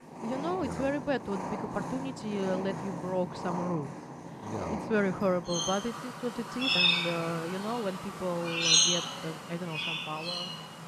You know, you it's know. very bad. What big opportunity uh, let you broke some rules? Yeah. It's very horrible, but it is what it is. And uh, you know, when people get, um, I don't know, some power,